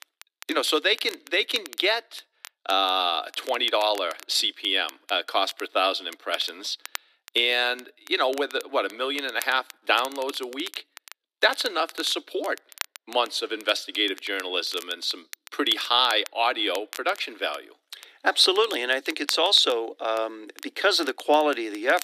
you know so they can they can get a uh, $20 cpm uh, cost per thousand impressions and you know with what a million and a half downloads a week that's enough to support months of investigative journalism and some pretty high audio production value Absolutely. And I think it's also um, because of the quality of the